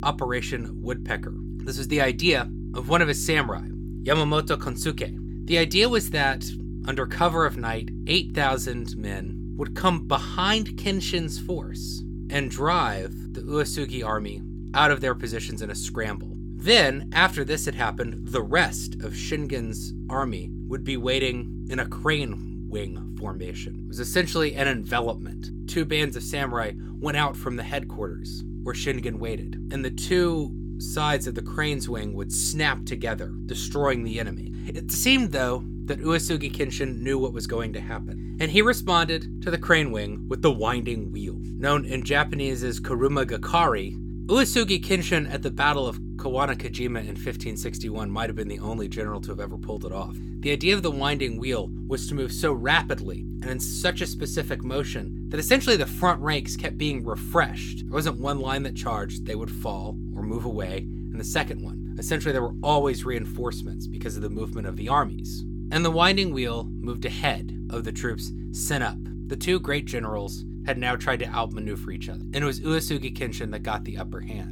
Operation Woodpecker. This was the idea of one of his samurai, Yamamoto Konsuke. The idea was that... Under cover of night, 8,000 men would come behind Kenshin's force and drive the Uesugi army out of their positions in a scramble. Then, after this had happened, the rest of Shingen's army would be waiting in a crane wing formation. It was essentially an envelopment. Two bands of samurai went out from the headquarters where Shingen waited, and the two sides of the crane's wing would snap together, destroying the enemy. It seemed, though, that Uesugi Kinshin knew what was going to happen. And he responded to the crane wing with the winding wheel. Known in Japanese as Kuruma Gakari, Uesugi Kinshin at the Battle of Kawanakajima in 1561 might have been the only general to have ever pulled it off. The idea of the winding wheel was to move so rapidly and in such a specific motion that essentially the front ranks kept being refreshed. There wasn't one line that charged, they would fall or move away, and the second one. Essentially, there were always reinforcements because of the movement of the armies. And the winding wheel moved ahead of the troops sent up. The two great generals had now tried to outmaneuver each other, and it was Uesugi Kenshin that got the upper